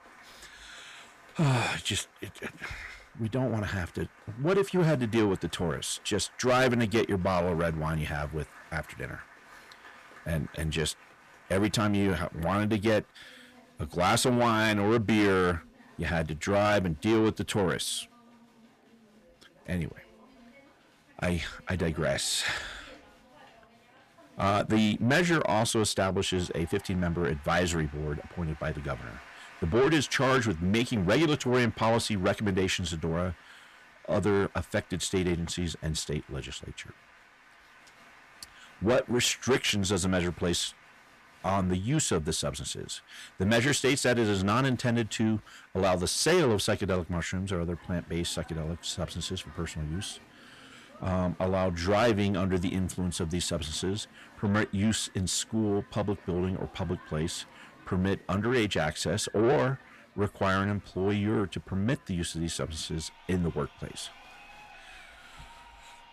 Uh, just it, it, we don't want to have to what if you had to deal with the tourists just driving to get your bottle of red wine you have with after dinner and and just every time you ha- wanted to get a glass of wine or a beer you had to drive and deal with the tourists anyway i i digress uh, the measure also establishes a 15 member advisory board appointed by the governor the board is charged with making regulatory and policy recommendations to DORA, other affected state agencies, and state legislature. What restrictions does the measure place on the use of the substances? The measure states that it is not intended to allow the sale of psychedelic mushrooms or other plant based psychedelic substances for personal use, um, allow driving under the influence of these substances, permit use in school, public building, or public place. Permit underage access or require an employer to permit the use of these substances in the workplace.